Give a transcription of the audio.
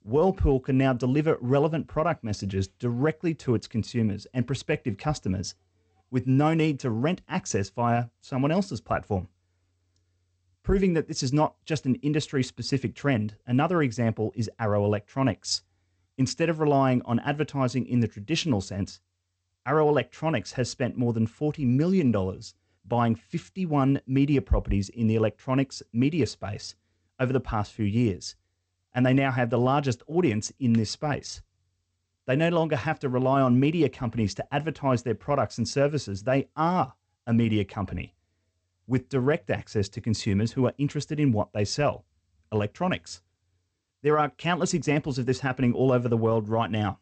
Whirlpool can now deliver relevant product messages directly to its consumers and prospective customers with no need to rent access via someone else's platform. Proving that this is not just an industry specific trend, another example is Arrow Electronics. Instead of relying on advertising in the traditional sense, Arrow Electronics has spent more than $40 million buying 51 media properties in the electronics media space over the past few years. And they now have the largest audience in this space. They no longer have to rely on media companies to advertise their products and services. They are a media company with direct access to consumers who are interested in what they sell electronics. There are countless examples of this happening all over the world right now